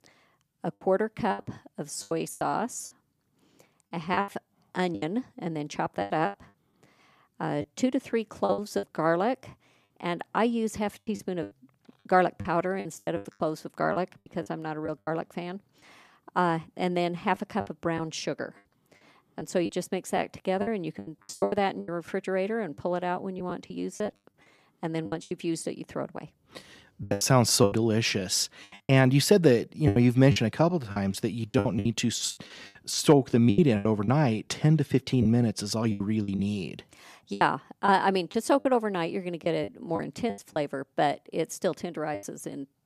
a quarter cup of soy sauce, a half onion, and then chop that up, uh, two to three cloves of garlic, and I use half a teaspoon of garlic powder instead of the cloves of garlic because I'm not a real garlic fan, uh, and then half a cup of brown sugar. And so you just mix that together and you can store that in your refrigerator and pull it out when you want to use it, and then once you've used it, you throw it away. That sounds so delicious. And you said that, you know, you've mentioned a couple of times that you don't need to s- soak the meat in it overnight. 10 to 15 minutes is all you really need. Yeah. Uh, I mean, to soak it overnight, you're going to get a more intense flavor, but it still tenderizes in